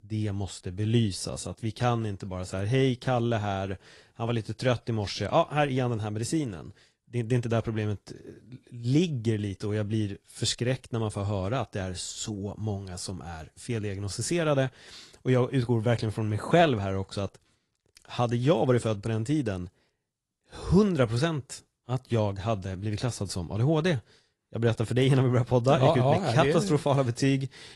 det måste belysas. Vi kan inte bara säga ”Hej, Kalle här, han var lite trött i morse, ja, här är den här medicinen”. Det är inte där problemet ligger lite och jag blir förskräckt när man får höra att det är så många som är feldiagnostiserade. Och jag utgår verkligen från mig själv här också att hade jag varit född på den tiden, 100% att jag hade blivit klassad som ADHD. Jag berättade för dig innan vi började podda, gick ut med katastrofala betyg.